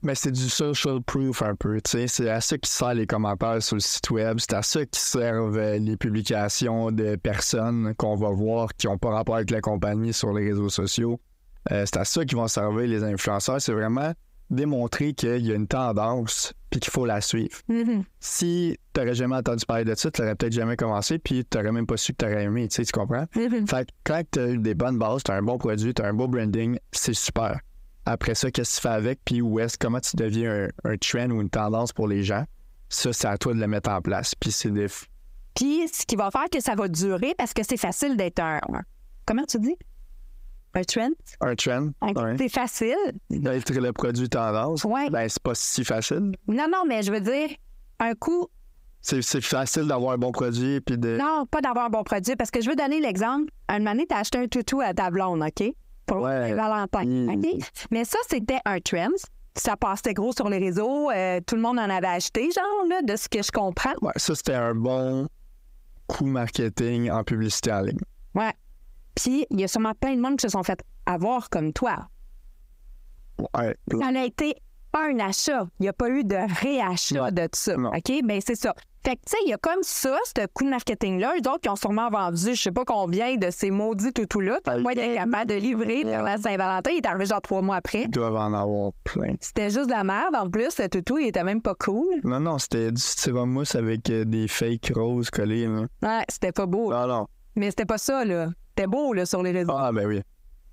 Mais c'est du social proof un peu. T'sais. C'est à ceux qui servent les commentaires sur le site web. C'est à ça qui servent les publications de personnes qu'on va voir qui ont pas rapport avec la compagnie sur les réseaux sociaux. Euh, c'est à ça qui vont servir les influenceurs. C'est vraiment démontrer qu'il y a une tendance. Puis qu'il faut la suivre. Mm-hmm. Si tu n'aurais jamais entendu parler de ça, tu peut-être jamais commencé, puis tu n'aurais même pas su que tu aurais aimé. Tu comprends? Mm-hmm. Fait que quand tu as eu des bonnes bases, tu as un bon produit, tu as un beau branding, c'est super. Après ça, qu'est-ce que tu fais avec? Puis, où est-ce comment tu deviens un, un trend ou une tendance pour les gens? Ça, c'est à toi de le mettre en place. Puis, c'est des. F... Puis, ce qui va faire que ça va durer, parce que c'est facile d'être un. Comment tu dis? Un trend? Un trend. C'est ouais. facile. Être le produit tendance. Ouais. Ben, c'est pas si facile. Non, non, mais je veux dire, un coup... C'est, c'est facile d'avoir un bon produit et puis de... Non, pas d'avoir un bon produit. Parce que je veux donner l'exemple. Une année, tu as acheté un tutu à tablon, OK? Pour ouais. Valentine. Okay? Mais ça, c'était un trend. Ça passait gros sur les réseaux. Euh, tout le monde en avait acheté, genre, là, de ce que je comprends. Oui, ça, c'était un bon coup marketing en publicité en ligne. Oui. Puis, il y a sûrement plein de monde qui se sont fait... Avoir comme toi. Ouais. Ça en a été un achat. Il n'y a pas eu de réachat ouais. de tout ça. Non. OK? Bien, c'est ça. Fait que, tu sais, il y a comme ça, ce coup de marketing-là. Les autres, ils ont sûrement vendu, je ne sais pas combien de ces maudits toutous-là. Ouais. moi, il capable de livrer pour la Saint-Valentin. Il est arrivé genre trois mois après. Ils doivent en avoir plein. C'était juste de la merde. En plus, le toutou, il n'était même pas cool. Non, non, c'était du Théba Mousse avec des fakes roses collées. Ouais, c'était pas beau. Non, ah, non. Mais c'était pas ça, là. C'était beau, là, sur les réseaux. Ah, ah, ben oui.